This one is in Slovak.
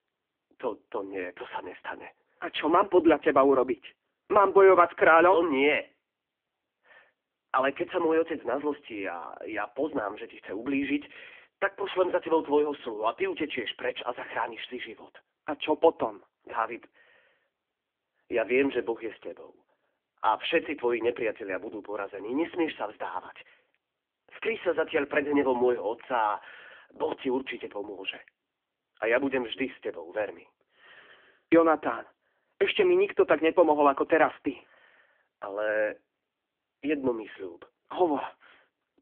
to, to nie, to sa nestane. A čo mám podľa teba urobiť? Mám bojovať s kráľom? To nie. Ale keď sa môj otec nazlostí a ja poznám, že ti chce ublížiť, tak pošlem za tebou tvojho sluhu a ty utečieš preč a zachrániš si život. A čo potom? Dávid, ja viem, že Boh je s tebou. A všetci tvoji nepriatelia budú porazení. Nesmieš sa vzdávať. Skrý sa zatiaľ pred hnevom môjho otca a Boh ti určite pomôže. A ja budem vždy s tebou, ver mi. Jonatán, ešte mi nikto tak nepomohol ako teraz ty. Ale jedno mi slúb. Hovor.